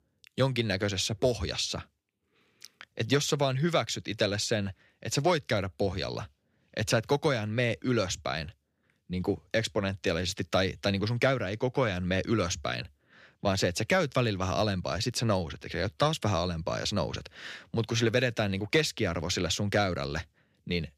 jonkinnäköisessä pohjassa. Että jos sä vaan hyväksyt itselle sen, että sä voit käydä pohjalla, että sä et koko ajan mene ylöspäin niin kuin eksponentiaalisesti tai, tai niin kuin sun käyrä ei koko ajan mene ylöspäin, vaan se, että sä käyt välillä vähän alempaa ja sit sä nouset, sä käyt taas vähän alempaa ja sä nouset. Mutta kun sille vedetään niin kuin keskiarvo sille sun käyrälle, niin